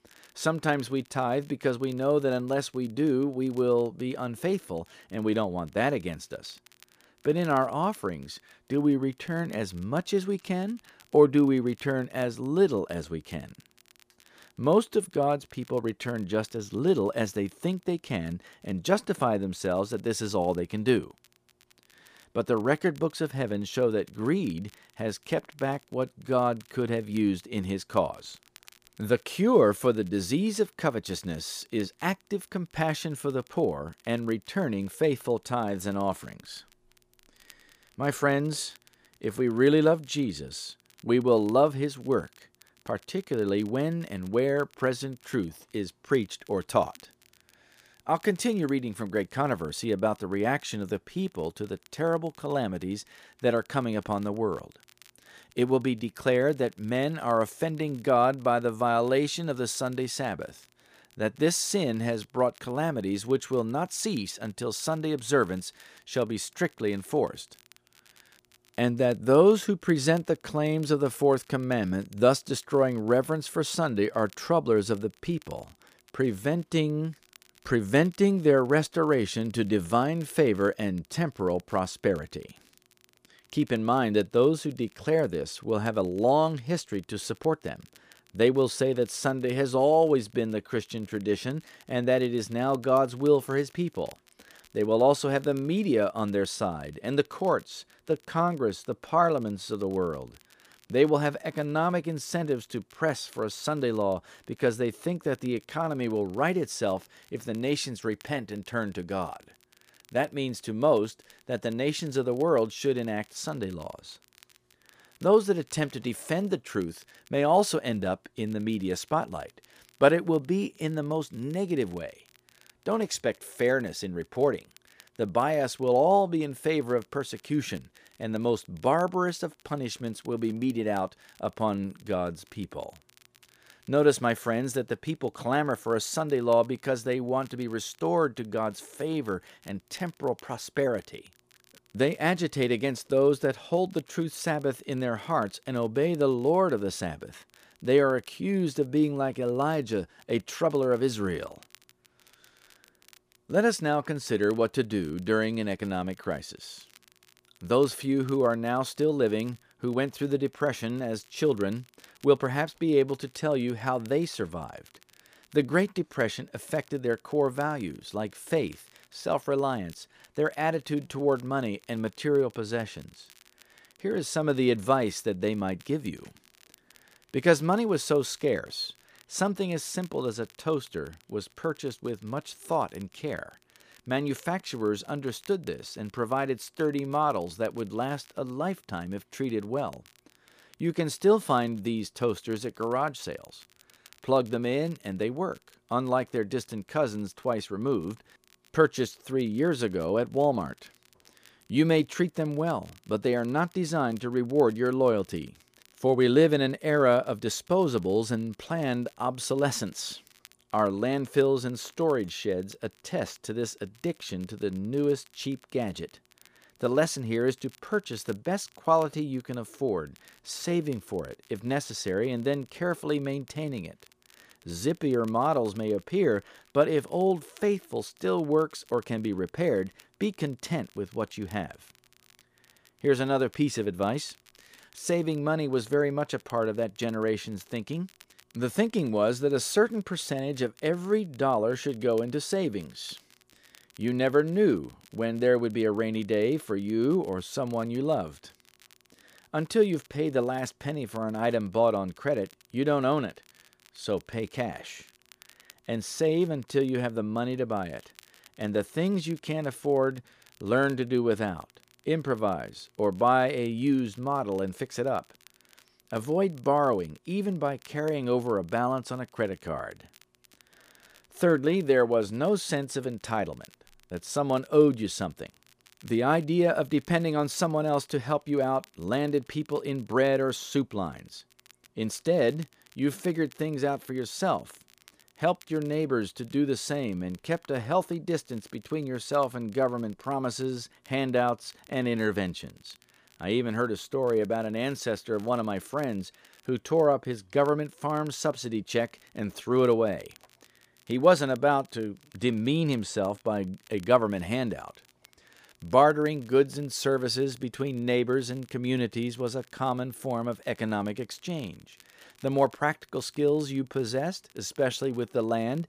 Sometimes we tithe because we know that unless we do, we will be unfaithful, and we don't want that against us. But in our offerings, do we return as much as we can, or do we return as little as we can? Most of God's people return just as little as they think they can and justify themselves that this is all they can do. But the record books of heaven show that greed has kept back what God could have used in his cause. The cure for the disease of covetousness is active compassion for the poor and returning faithful tithes and offerings. My friends, if we really love Jesus, we will love His work, particularly when and where present truth is preached or taught. I'll continue reading from Great Controversy about the reaction of the people to the terrible calamities that are coming upon the world. It will be declared that men are offending God by the violation of the Sunday Sabbath, that this sin has brought calamities which will not cease until Sunday observance shall be strictly enforced and that those who present the claims of the fourth commandment thus destroying reverence for sunday are troublers of the people preventing preventing their restoration to divine favor and temporal prosperity keep in mind that those who declare this will have a long history to support them they will say that sunday has always been the christian tradition and that it is now god's will for his people they will also have the media on their side and the courts, the Congress, the parliaments of the world. They will have economic incentives to press for a Sunday law because they think that the economy will right itself if the nations repent and turn to God. That means to most that the nations of the world should enact Sunday laws. Those that attempt to defend the truth may also end up in the media spotlight, but it will be in the most negative way don't expect fairness in reporting. the bias will all be in favor of persecution, and the most barbarous of punishments will be meted out upon god's people. notice, my friends, that the people clamor for a sunday law because they want to be restored to god's favor and temporal prosperity. they agitate against those that hold the truth sabbath in their hearts and obey the lord of the sabbath. they are accused of being like elijah, a troubler of israel. Let us now consider what to do during an economic crisis. Those few who are now still living, who went through the Depression as children, will perhaps be able to tell you how they survived. The Great Depression affected their core values like faith, self reliance, their attitude toward money and material possessions. Here is some of the advice that they might give you. Because money was so scarce, Something as simple as a toaster was purchased with much thought and care. Manufacturers understood this and provided sturdy models that would last a lifetime if treated well. You can still find these toasters at garage sales. Plug them in and they work, unlike their distant cousins, twice removed, purchased three years ago at Walmart. You may treat them well, but they are not designed to reward your loyalty. For we live in an era of disposables and planned obsolescence. Our landfills and storage sheds attest to this addiction to the newest cheap gadget. The lesson here is to purchase the best quality you can afford, saving for it, if necessary, and then carefully maintaining it. Zippier models may appear, but if Old Faithful still works or can be repaired, be content with what you have. Here's another piece of advice. Saving money was very much a part of that generation's thinking. The thinking was that a certain percentage of every dollar should go into savings. You never knew when there would be a rainy day for you or someone you loved. Until you've paid the last penny for an item bought on credit, you don't own it, so pay cash. And save until you have the money to buy it, and the things you can't afford, learn to do without. Improvise or buy a used model and fix it up. Avoid borrowing even by carrying over a balance on a credit card. Thirdly, there was no sense of entitlement, that someone owed you something. The idea of depending on someone else to help you out landed people in bread or soup lines. Instead, you figured things out for yourself. Helped your neighbors to do the same, and kept a healthy distance between yourself and government promises, handouts, and interventions. I even heard a story about an ancestor of one of my friends who tore up his government farm subsidy check and threw it away. He wasn't about to demean himself by a government handout. Bartering goods and services between neighbors and communities was a common form of economic exchange. The more practical skills you possessed, especially with the land